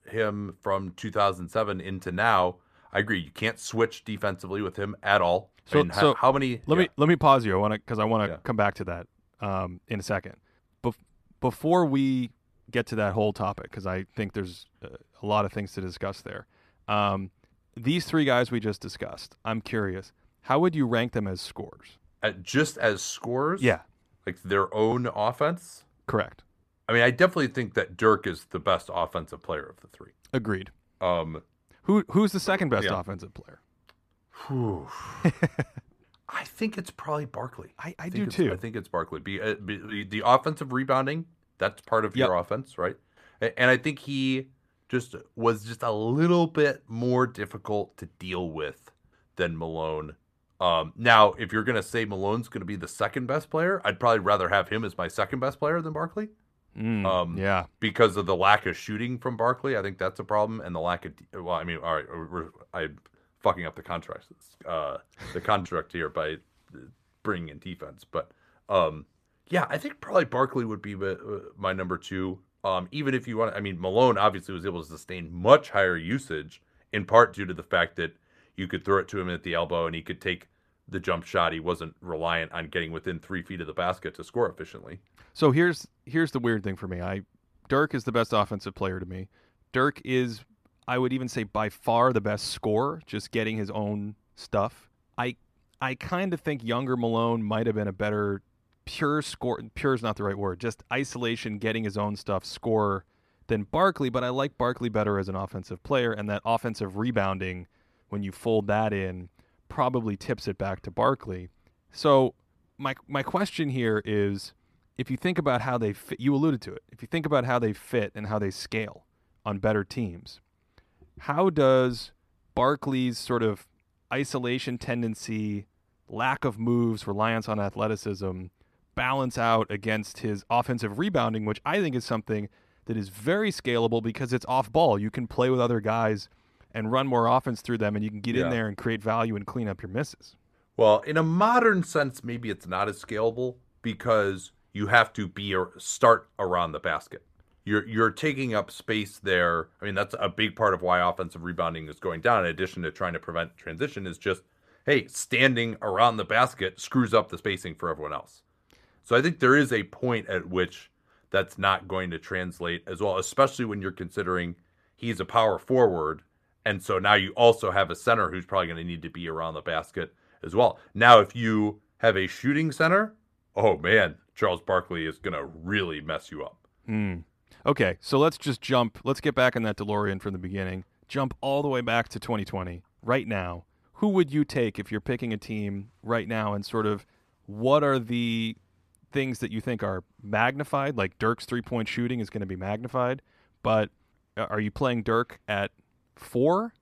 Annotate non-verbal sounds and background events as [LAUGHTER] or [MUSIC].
him from 2007 into now, I agree you can't switch defensively with him at all. So, I mean, so how, how many? Let yeah. me let me pause you. I want to because I want to yeah. come back to that um, in a second. But Bef- before we get to that whole topic, because I think there's a lot of things to discuss there. Um, these three guys we just discussed. I'm curious. How would you rank them as scores? At just as scores? Yeah. Like their own offense? Correct. I mean, I definitely think that Dirk is the best offensive player of the three. Agreed. Um, Who Who's the second best yeah. offensive player? [LAUGHS] I think it's probably Barkley. I, I, I do too. I think it's Barkley. The offensive rebounding, that's part of yep. your offense, right? And I think he just was just a little bit more difficult to deal with than Malone. Um, now if you're going to say Malone's going to be the second best player, I'd probably rather have him as my second best player than Barkley. Mm, um, yeah. because of the lack of shooting from Barkley, I think that's a problem. And the lack of, well, I mean, all right, we're, we're, I'm fucking up the contract, uh, the contract [LAUGHS] here by bringing in defense, but, um, yeah, I think probably Barkley would be my, uh, my number two. Um, even if you want to, I mean, Malone obviously was able to sustain much higher usage in part due to the fact that you could throw it to him at the elbow and he could take, the jump shot he wasn't reliant on getting within 3 feet of the basket to score efficiently so here's here's the weird thing for me i dirk is the best offensive player to me dirk is i would even say by far the best scorer just getting his own stuff i i kind of think younger malone might have been a better pure score pure is not the right word just isolation getting his own stuff score than barkley but i like barkley better as an offensive player and that offensive rebounding when you fold that in Probably tips it back to Barkley. So, my my question here is if you think about how they fit, you alluded to it. If you think about how they fit and how they scale on better teams, how does Barkley's sort of isolation tendency, lack of moves, reliance on athleticism balance out against his offensive rebounding, which I think is something that is very scalable because it's off ball? You can play with other guys and run more offense through them and you can get yeah. in there and create value and clean up your misses. Well, in a modern sense maybe it's not as scalable because you have to be or start around the basket. You're you're taking up space there. I mean, that's a big part of why offensive rebounding is going down in addition to trying to prevent transition is just hey, standing around the basket screws up the spacing for everyone else. So I think there is a point at which that's not going to translate as well, especially when you're considering he's a power forward. And so now you also have a center who's probably going to need to be around the basket as well. Now, if you have a shooting center, oh man, Charles Barkley is going to really mess you up. Mm. Okay. So let's just jump. Let's get back in that DeLorean from the beginning. Jump all the way back to 2020 right now. Who would you take if you're picking a team right now? And sort of what are the things that you think are magnified? Like Dirk's three point shooting is going to be magnified. But are you playing Dirk at. Four,